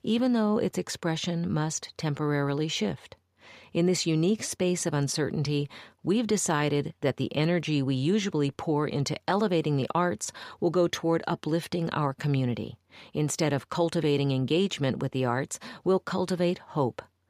even though its expression must temporarily shift. In this unique space of uncertainty, we've decided that the energy we usually pour into elevating the arts will go toward uplifting our community. Instead of cultivating engagement with the arts, we'll cultivate hope.